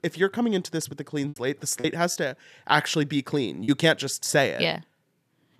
If you're coming into this with a clean slate, the slate has to actually be clean. You can't just say it. Yeah.